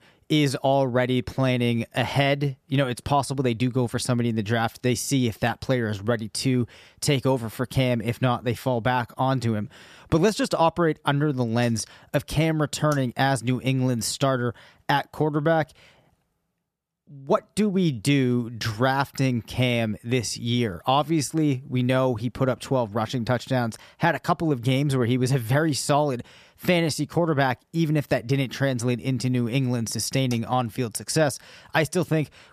is already planning ahead. You know, it's possible they do go for somebody in the draft. They see if that player is ready to take over for Cam. If not, they fall back onto him. But let's just operate under the lens of Cam returning as New England's starter at quarterback. What do we do drafting Cam this year? Obviously, we know he put up twelve rushing touchdowns. Had a couple of games where he was a very solid fantasy quarterback, even if that didn't translate into New England sustaining on-field success. I still think